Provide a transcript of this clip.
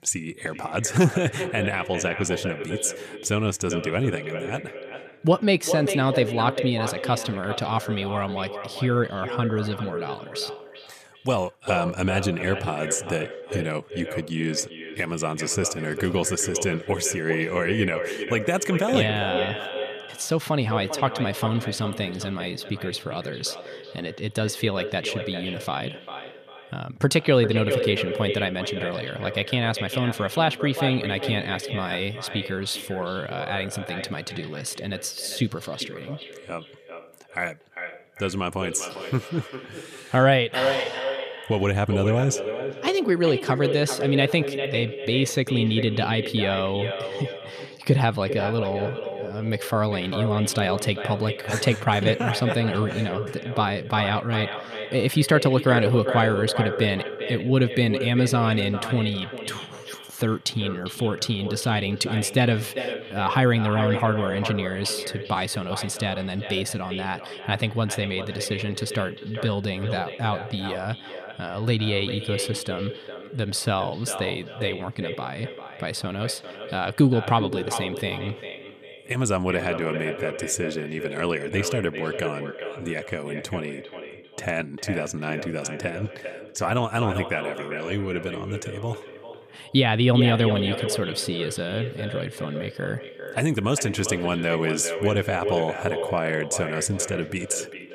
see airpods and apple's acquisition of beats sonos doesn't do anything in that what makes sense now that they've locked me in as a customer to offer me where i'm like here are hundreds of more dollars well um, imagine airpods that you know you could use Amazon's assistant or Google's assistant or Siri, or, you know, like that's compelling. Yeah. It's so funny how I talk to my phone for some things and my speakers for others. And it, it does feel like that should be unified, um, particularly the notification point that I mentioned earlier. Like I can't ask my phone for a flash briefing and I can't ask my speakers for uh, adding something to my to do list. And it's super frustrating. Yep. All right. Those are my points. All right. what would have happened otherwise? I think we really covered this. I mean, I think they basically needed to IPO. you could have like a little uh, McFarlane Elon style take public or take private or something, or you know th- buy buy outright. If you start to look around at who acquirers could have been, it would have been Amazon in twenty thirteen or fourteen, deciding to instead of uh, hiring their own hardware engineers to buy Sonos instead, and then base it on that. And I think once they made the decision to start building that out, the uh, uh, lady a ecosystem themselves they they weren't going to buy by sonos uh google probably the same thing amazon would have had to have made that decision even earlier they started work on the echo in 2010 2009 2010 so i don't i don't think that ever really would have been on the table yeah the only other one you could sort of see is a android phone maker i think the most interesting one though is what if apple had acquired sonos instead of beats